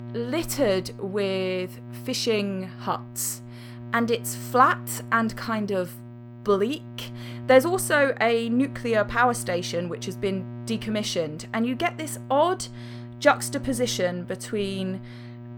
littered with fishing huts and it's flat and kind of. Bleak. There's also a nuclear power station which has been decommissioned, and you get this odd juxtaposition between